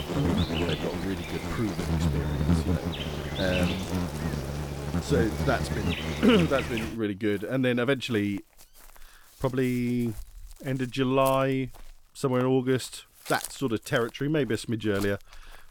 mm-hmm. they've got really good proven experience, you know. Um, so that's been that's been really good, and then eventually, probably. End of July, somewhere in August, that sort of territory, maybe a smidge earlier.